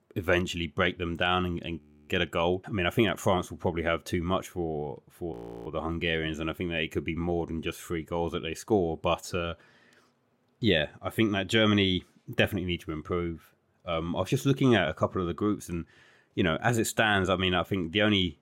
eventually break them down and, and get a goal. I mean, I think that France will probably have too much for for the Hungarians, and I think that it could be more than just three goals that they score. But uh, yeah, I think that Germany. Definitely need to improve. Um, I was just looking at a couple of the groups, and you know, as it stands, I mean, I think the only,